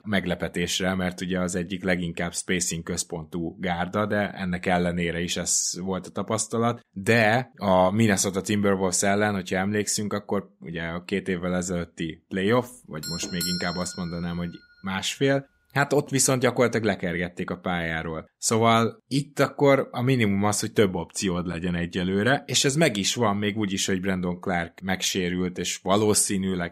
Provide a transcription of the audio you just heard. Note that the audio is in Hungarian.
meglepetésre, mert ugye az egyik leginkább spacing központú gárda, de ennek ellenére is ez volt a tapasztalat, de a Minnesota Timberwolves ellen, hogyha emlékszünk, akkor ugye a két évvel ezelőtti playoff, vagy most még inkább azt mondanám, hogy másfél, Hát ott viszont gyakorlatilag lekergették a pályáról. Szóval itt akkor a minimum az, hogy több opciód legyen egyelőre, és ez meg is van, még úgyis, hogy Brandon Clark megsérült, és